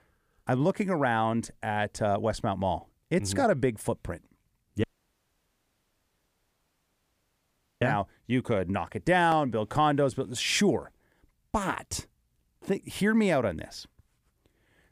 I'm looking around at uh, Westmount Mall. It's mm-hmm. got a big footprint. Yeah, now, you could knock it down, build condos, but sure. But th- hear me out on this.